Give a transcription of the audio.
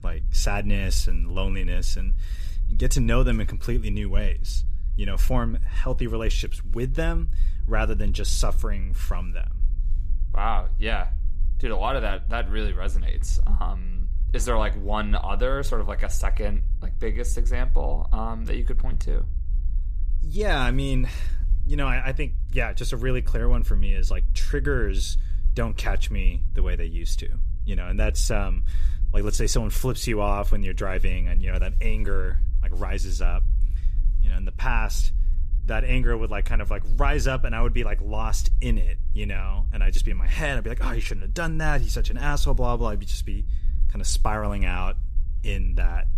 like sadness and loneliness and, and get to know them in completely new ways you know form healthy relationships with them rather than just suffering from them wow yeah dude a lot of that that really resonates um is there like one other sort of like a second, like biggest example um, that you could point to? Yeah. I mean, you know, I, I think, yeah, just a really clear one for me is like triggers don't catch me the way they used to, you know? And that's um like, let's say someone flips you off when you're driving and, you know, that anger like rises up, you know, in the past, that anger would like kind of like rise up and I would be like lost in it, you know? And I'd just be in my head. I'd be like, oh, he shouldn't have done that. He's such an asshole, blah, blah. I'd just be, Kind of spiraling out in that